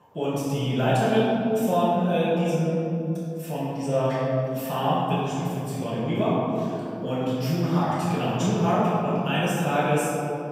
Und die Leiterin von, äh, diesem, von dieser Farm wird gespielt von Sigourney Weaver. Und, June Hart. Genau, June Hart. Und eines Tages